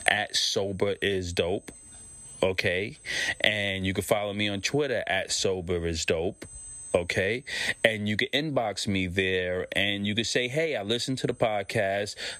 at soberisdope. Okay. And you could follow me on Twitter at soberisdope okay and you can inbox me there and you can say hey i listened to the podcast